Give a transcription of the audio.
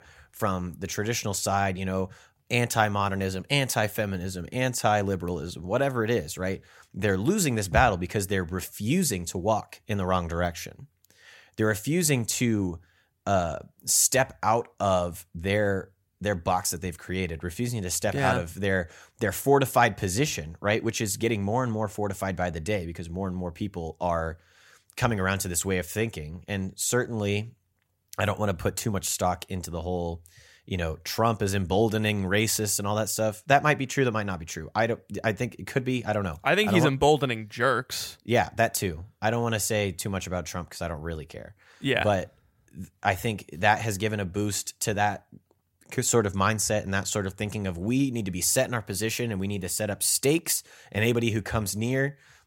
from the traditional side you know anti-modernism anti-feminism anti-liberalism whatever it is right they're losing this battle because they're refusing to walk in the wrong direction they're refusing to uh, step out of their their box that they've created, refusing to step yeah. out of their their fortified position, right? Which is getting more and more fortified by the day because more and more people are coming around to this way of thinking. And certainly, I don't want to put too much stock into the whole, you know, Trump is emboldening racists and all that stuff. That might be true. That might not be true. I don't. I think it could be. I don't know. I think I he's wa- emboldening jerks. Yeah, that too. I don't want to say too much about Trump because I don't really care. Yeah, but. I think that has given a boost to that sort of mindset and that sort of thinking of we need to be set in our position and we need to set up stakes and anybody who comes near